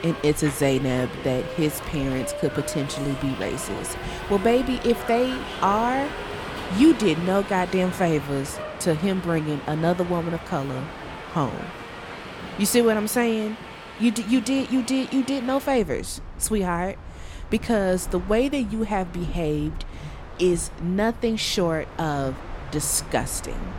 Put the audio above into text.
and it's a Zaynab that his parents could potentially be racist. Well, baby, if they are, you did no goddamn favors to him bringing another woman of color home. You see what I'm saying? You did, you did, you did, you did no favors, sweetheart, because the way that you have behaved is nothing short of disgusting.